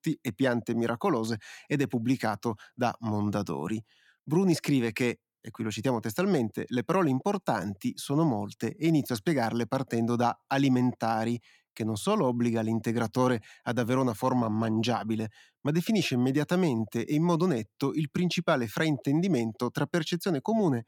e Piante Miracolose ed è pubblicato da Mondadori. Bruni scrive che e qui lo citiamo testualmente, le parole importanti sono molte e inizio a spiegarle partendo da alimentari, che non solo obbliga l'integratore ad avere una forma mangiabile, ma definisce immediatamente e in modo netto il principale fraintendimento tra percezione comune